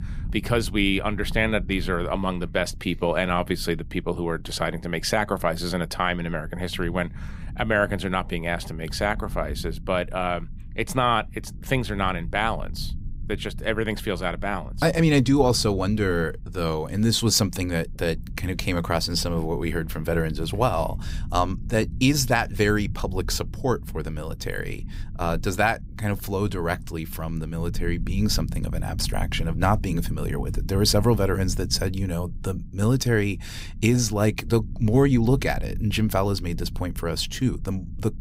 because we understand that these are among the best people, and obviously the people who are deciding to make sacrifices in a time in American history when Americans are not being asked to make sacrifices. But uh, it's not; it's, things are not in balance. That just everything feels out of balance. I, I mean, I do also wonder, though, and this was something that, that kind of came across in some of what we heard from veterans as well. Um, that is that very public support for the military uh, does that kind of flow directly from the military being something of an abstraction, of not being familiar with it. There were several veterans that said, you know, the military is like the more you look at it. And Jim Fowler's made this point for us too: the the